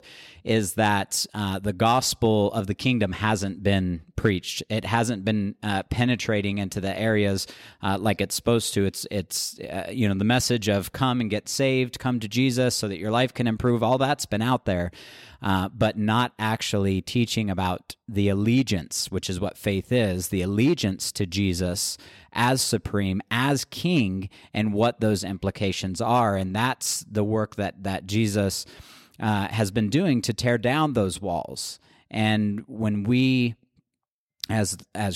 is that uh, the gospel of the kingdom hasn't been preached. It hasn't been uh, penetrating into the areas uh, like it's supposed to. It's it's uh, you know the message of come and get saved, come to Jesus, so that your life can improve. All that's been out there. Uh, but not actually teaching about the allegiance, which is what faith is—the allegiance to Jesus as supreme, as King, and what those implications are—and that's the work that that Jesus uh, has been doing to tear down those walls. And when we, as